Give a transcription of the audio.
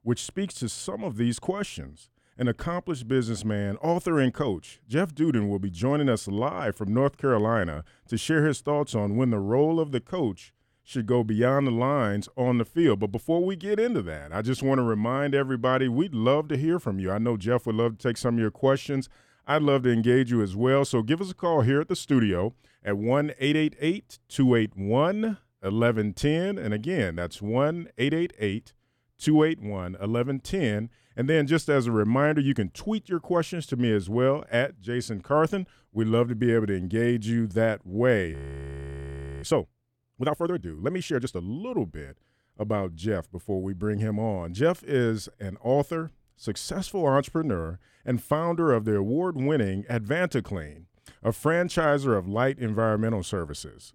which speaks to some of these questions. An Accomplished businessman, author, and coach, Jeff Duden will be joining us live from North Carolina to share his thoughts on when the role of the coach should go beyond the lines on the field. But before we get into that, I just want to remind everybody we'd love to hear from you. I know Jeff would love to take some of your questions, I'd love to engage you as well. So give us a call here at the studio at 1 888 281 1110. And again, that's 1 281 1110. And then, just as a reminder, you can tweet your questions to me as well at Jason Carthen. We'd love to be able to engage you that way. So, without further ado, let me share just a little bit about Jeff before we bring him on. Jeff is an author, successful entrepreneur, and founder of the award winning Advantaclean, a franchiser of light environmental services.